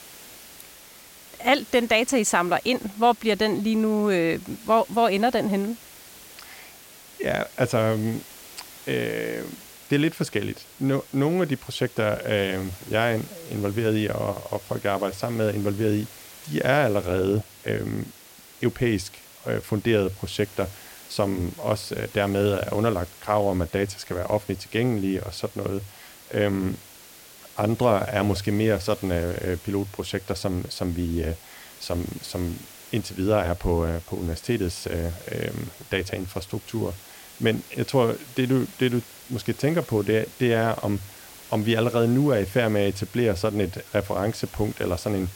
Alt den data, I samler ind, hvor bliver den lige nu, øh, hvor, hvor ender den henne? Ja, altså, øh, det er lidt forskelligt. No, nogle af de projekter, øh, jeg er involveret i, og, og folk, jeg arbejder sammen med, er involveret i, de er allerede øh, europæisk funderede projekter, som også øh, dermed er underlagt krav om, at data skal være offentligt tilgængelige og sådan noget, øh, andre er måske mere sådan, uh, pilotprojekter, som, som vi uh, som, som indtil videre er på, uh, på universitetets uh, uh, datainfrastruktur. Men jeg tror det du, det du måske tænker på, det, det er om om vi allerede nu er i færd med at etablere sådan et referencepunkt eller sådan en